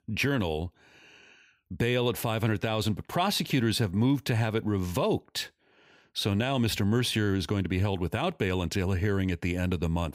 Journal, bail at five hundred thousand, but prosecutors have moved to have it revoked. So now, Mister Mercier is going to be held without bail until a hearing at the end of the